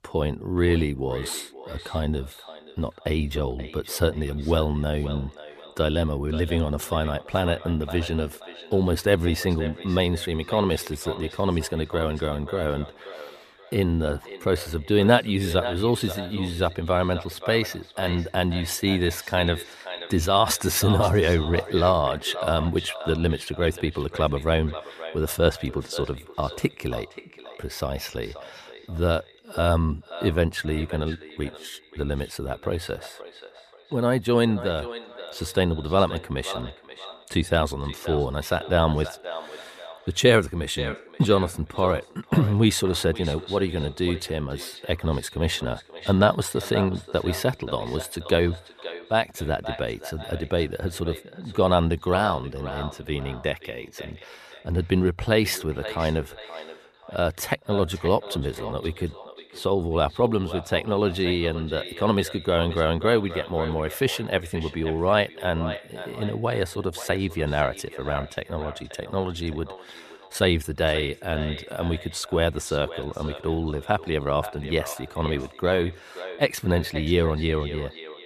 point really was a kind of not age-old, but certainly a well-known dilemma. We're living on a finite planet, and the vision of almost every single mainstream economist is that the economy is going to grow and grow and grow, and in the process of doing that, uses up resources, it uses up environmental space, and and you see this kind of disaster scenario writ large, um, which the Limits to Growth people, the Club of Rome, were the first people to sort of articulate precisely that. Um, Eventually, you're going to reach the limits of that process. When I joined the Sustainable Development Commission, 2004, and I sat down with the chair of the commission, Jonathan Porritt, we sort of said, "You know, what are you going to do, Tim, as Economics Commissioner?" And that was the thing that we settled on was to go back to that debate, a, a debate that had sort of gone underground in the intervening decades, and and had been replaced with a kind of uh, technological optimism that we could solve all our problems with technology and that economies could grow and grow and grow, we'd get more and more efficient, everything would be all right, and in a way a sort of savior narrative around technology. Technology would save the day and and we could square the circle and we could all live happily ever after. And yes, the economy would grow exponentially year on year on year.